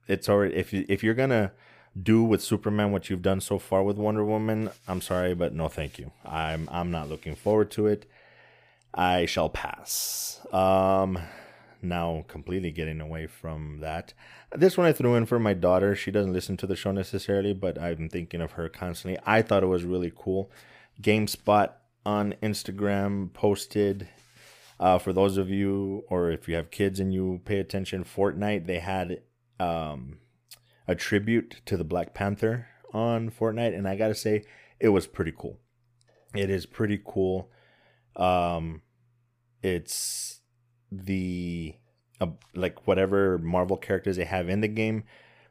it's already if you, if you're gonna do with Superman what you've done so far with Wonder Woman, I'm sorry, but no, thank you. I'm I'm not looking forward to it. I shall pass. Um, now, completely getting away from that. This one I threw in for my daughter. She doesn't listen to the show necessarily, but I've been thinking of her constantly. I thought it was really cool. GameSpot on Instagram posted, uh, for those of you, or if you have kids and you pay attention, Fortnite. They had um, a tribute to the Black Panther on Fortnite. And I gotta say, it was pretty cool. It is pretty cool. Um, it's the, uh, like whatever Marvel characters they have in the game,